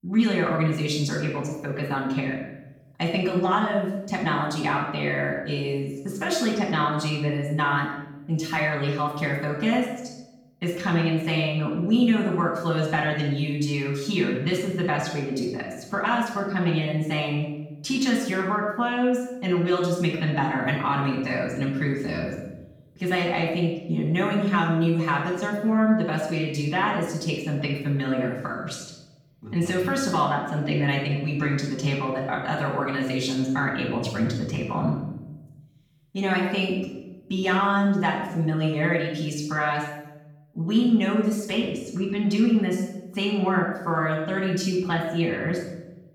really our organizations are able to focus on care. I think a lot of technology out there is, especially technology that is not entirely healthcare focused, is coming and saying, We know the workflows better than you do here. This is the best way to do this. For us, we're coming in and saying, Teach us your workflows and we'll just make them better and automate those and improve those. Because I, I think you know knowing how new habits are formed, the best way to do that is to take something familiar first. Mm-hmm. And so first of all, that's something that I think we bring to the table that our, other organizations aren't able to bring to the table. You know, I think beyond that familiarity piece for us, we know the space. We've been doing this same work for 32 plus years.